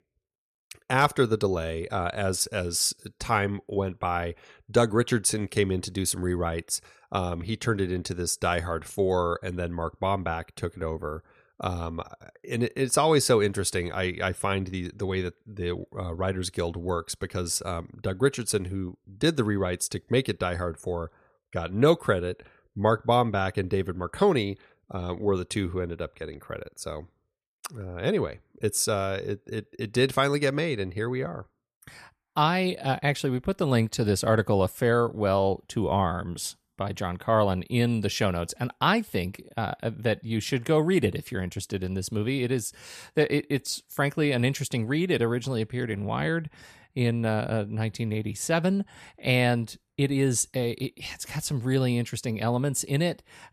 After the delay, uh, as as time went by, Doug Richardson came in to do some rewrites. Um, he turned it into this Die Hard 4, and then Mark Bombach took it over. Um, and it, it's always so interesting. I, I find the, the way that the uh, Writers Guild works because um, Doug Richardson, who did the rewrites to make it Die Hard 4, got no credit. Mark Bombach and David Marconi uh, were the two who ended up getting credit. So. Uh, anyway, it's uh it, it it did finally get made, and here we are. I uh, actually we put the link to this article "A Farewell to Arms" by John Carlin in the show notes, and I think uh, that you should go read it if you're interested in this movie. It is that it's frankly an interesting read. It originally appeared in Wired in uh, 1987, and it is a it's got some really interesting elements in it